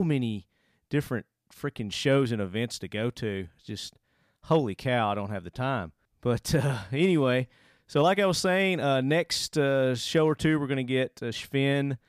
many different freaking shows and events to go to. Just Holy cow, I don't have the time. But uh, anyway, so like I was saying, uh, next uh, show or two, we're going to get uh, Sven